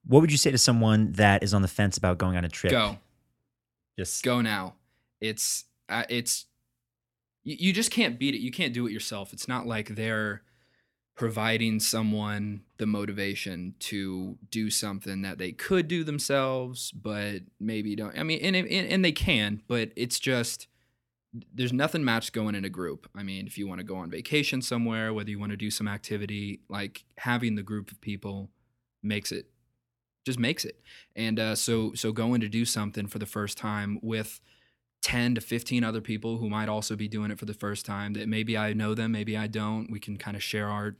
What would you say to someone that is on the fence about going on a trip? Go. Yes. Just- go now. It's uh, it's. You just can't beat it. You can't do it yourself. It's not like they're providing someone the motivation to do something that they could do themselves, but maybe don't. I mean, and, and and they can, but it's just there's nothing matched going in a group. I mean, if you want to go on vacation somewhere, whether you want to do some activity, like having the group of people makes it just makes it. And uh, so so going to do something for the first time with. 10 to 15 other people who might also be doing it for the first time that maybe i know them maybe i don't we can kind of share our